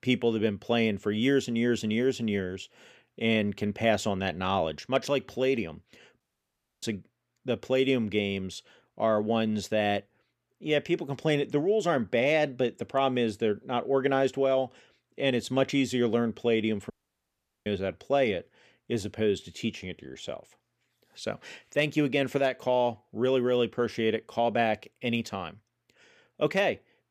people that have been playing for years and, years and years and years and years, and can pass on that knowledge. Much like Palladium, Palladiums the Palladium games are ones that yeah people complain that the rules aren't bad, but the problem is they're not organized well, and it's much easier to learn Palladium from knows how to play it, as opposed to teaching it to yourself. So, thank you again for that call. Really, really appreciate it. Call back anytime. Okay,